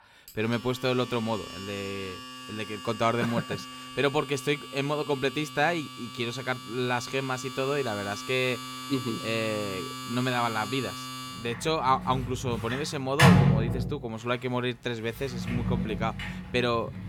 pero me he puesto el otro modo, el de el de que el contador de muertes. Pero porque estoy en modo completista y, y quiero sacar las gemas y todo. Y la verdad es que uh-huh. eh, no me daban las vidas. De hecho, incluso poniendo ese modo, como dices tú, como solo hay que morir tres veces, es muy complicado. Pero